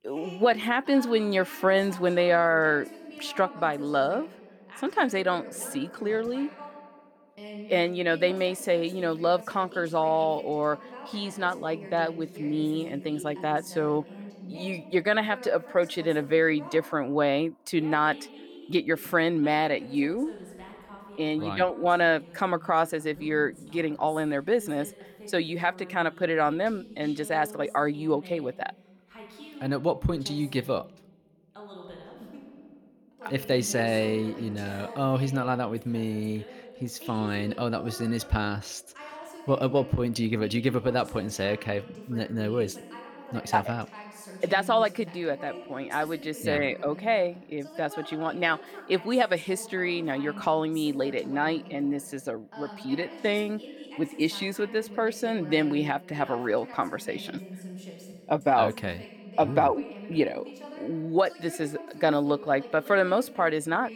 what happens when your friends when they are struck by love sometimes they don't see clearly and you know they may say you know love conquers all or he's not like that with me and things like that so you you're gonna have to approach it in a very different way to not get your friend mad at you and you right. don't want to come across as if you're getting all in their business. So you have to kind of put it on them and just ask, like, are you okay with that? And at what point do you give up? If they say, you know, oh, he's not like that with me. He's fine. Oh, that was in his past. Well, at what point do you give up? Do you give up at that point and say, okay, no worries, knock yourself I- out? that's all i could do at that point i would just say yeah. okay if that's what you want now if we have a history now you're calling me late at night and this is a repeated thing with issues with this person then we have to have a real conversation about okay Ooh. about you know what this is going to look like but for the most part is not